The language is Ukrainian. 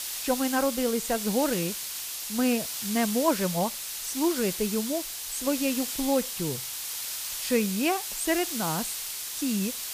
що ми народилися згори, ми не можемо служити йому своєю плоттю. Чи є серед нас ті,